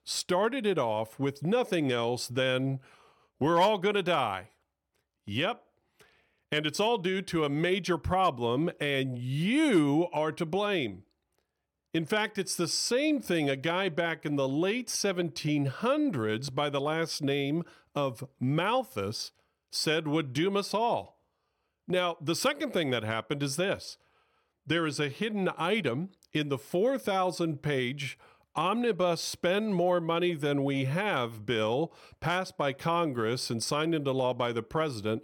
started it off with nothing else than, We're all gonna die. Yep, and it's all due to a major problem, and you are to blame. In fact, it's the same thing a guy back in the late 1700s by the last name of Malthus said would doom us all. Now, the second thing that happened is this. There is a hidden item in the 4,000 page omnibus spend more money than we have bill passed by Congress and signed into law by the president